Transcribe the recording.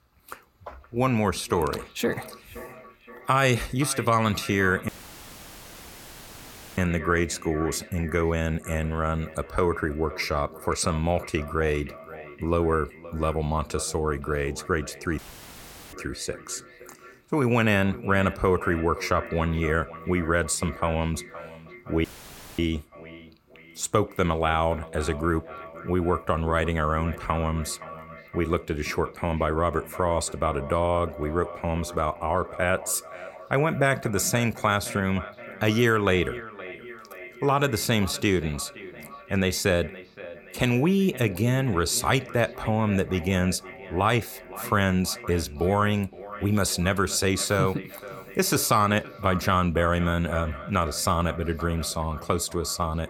One more story. Sure. I used to volunteer in the grade schools and go in and run a poetry workshop for some multi grade, lower level Montessori grades, grades three through six. So we went in, ran a poetry workshop one year. We read some poems. We spoke them aloud as a group. We worked on writing our own poems. We looked at a short poem by Robert Frost about a dog. We wrote poems about our pets. I went back to the same classroom. A year later, a lot of the same students, and they said, Can we again recite that poem that begins, Life, friends, is boring? We must never say so. it's a sonnet by John Berryman, uh, not a sonnet, but a dream song, close to a sonnet,